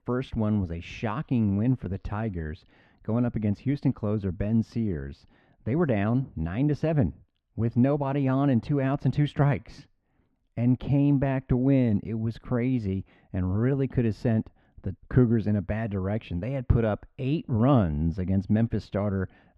first one was a shocking win for the Tigers, going up against Houston closer Ben Sears they were down 9 to 7 with nobody on and two outs and two strikes and came back to win it was crazy and really could have sent the cougars in a bad direction they had put up 8 runs against memphis starter